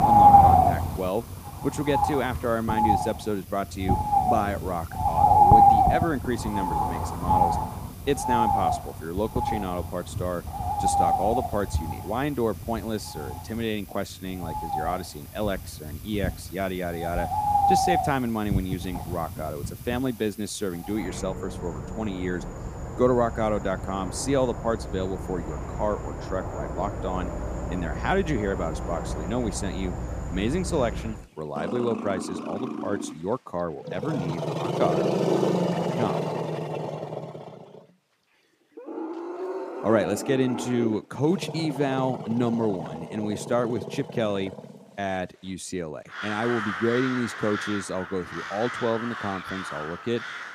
unlocked on Pac 12. Which we'll get to after I remind you this episode is brought to you by Rock Auto. With the ever increasing numbers of makes and models, it's now impossible for your local chain auto parts store to stock all the parts you need. Why endure pointless or intimidating questioning like, is your Odyssey an LX or an EX? Yada, yada, yada. Just save time and money when using Rock Auto. It's a family business serving do it yourself for over 20 years. Go to rockauto.com, see all the parts available for your car or truck, right? Locked on in there. How did you hear about us, Box? So they know we sent you. Amazing selection, reliably low prices, all the parts your car will ever need. RockAuto.com. All right, let's get into Coach Eval number one. And we start with Chip Kelly at UCLA. And I will be grading these coaches. I'll go through all 12 in the conference. I'll look at